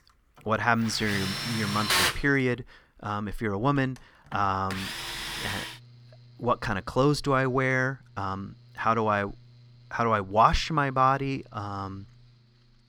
what happens during your, your monthly period um, if you're a woman um, what kind of clothes do i wear um, how do i how do i wash my body um,